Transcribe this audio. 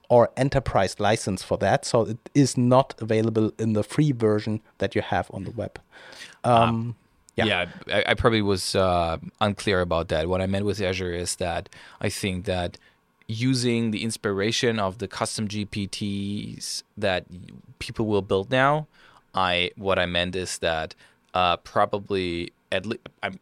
or enterprise license for that. So it is not available in the free version that you have on the web. Um, wow yeah, yeah I, I probably was uh, unclear about that what i meant with azure is that i think that using the inspiration of the custom gpt's that people will build now i what i meant is that uh, probably at least I'm,